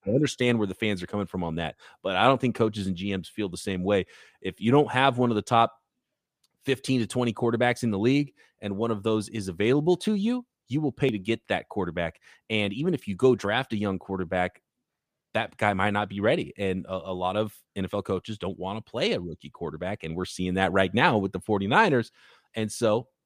I, I understand where the fans are coming from on that, but I don't think coaches and GMs feel the same way. If you don't have one of the top 15 to 20 quarterbacks in the league and one of those is available to you, you will pay to get that quarterback. And even if you go draft a young quarterback, that guy might not be ready. And a, a lot of NFL coaches don't want to play a rookie quarterback. And we're seeing that right now with the 49ers. And so,